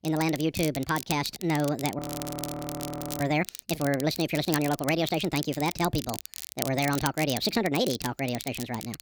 in the land of YouTube and podcast know that we're there. If we're listening if you're listening on your local radio station, thank you for that. tell people that we're there on talk radio. 680 talk radio stations right now.